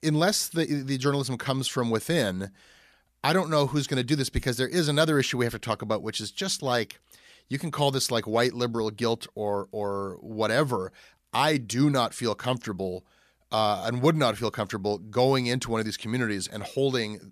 unless the the journalism comes from within, I don't know who's going to do this because there is another issue we have to talk about, which is just like, you can call this like white liberal guilt or, or whatever i do not feel comfortable uh, and would not feel comfortable going into one of these communities and holding